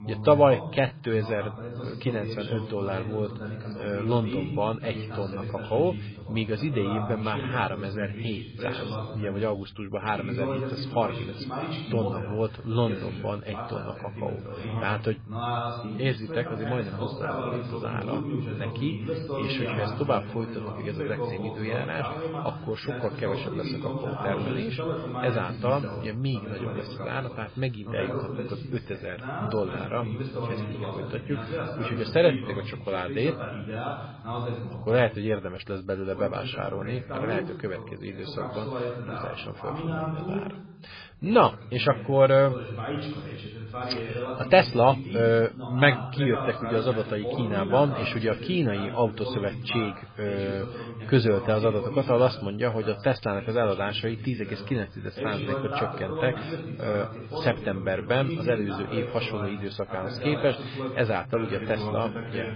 ugye tavaly 2095 dollár volt Londonban egy tonna kakaó, még az idei évben már 3700, ugye, vagy augusztusban 3730 tonna volt Londonban egy tonna kakaó. Tehát, hogy érzitek, azért majdnem duplázódott az ára neki, és hogyha ezt tovább folytatódik ez az extrém időjárás, akkor sokkal kevesebb lesz a kakaó termelés, ezáltal ugye még nagyobb lesz az ára, tehát megint eljuthatunk az 5000 dollárra, hogyha ezt így folytatjuk. Úgyhogy, ha szeretitek a csokoládét, akkor lehet, hogy érdemes lesz belőle bevásárolni, mert lehet, hogy a következő időszakban brutálisan fel fog menni az ára. Na, és akkor ö, a Tesla ö, meg kijöttek ugye az adatai Kínában, és ugye a Kínai Autószövetség közölte az adatokat, ahol azt mondja, hogy a Teslának az eladásai 10,9%-ot csökkentek, ö, szeptemberben az előző év hasonló időszakához képest, ezáltal ugye a Tesla ugye